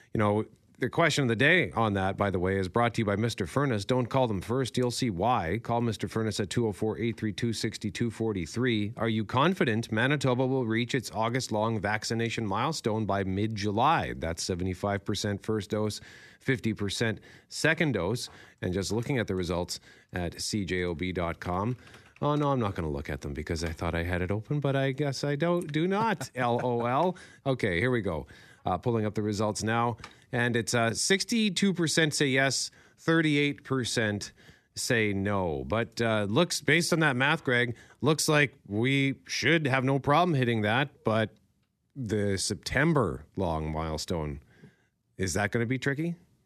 you know. The question of the day on that, by the way, is brought to you by Mr. Furness. Don't call them first. You'll see why. Call Mr. Furness at 204 832 Are you confident Manitoba will reach its August long vaccination milestone by mid-July? That's 75% first dose, 50% second dose. And just looking at the results at CJOB.com. Oh, no, I'm not going to look at them because I thought I had it open, but I guess I don't. Do not, LOL. Okay, here we go. Uh, pulling up the results now. And it's sixty-two uh, percent say yes, thirty-eight percent say no. But uh, looks based on that math, Greg, looks like we should have no problem hitting that. But the September long milestone is that going to be tricky?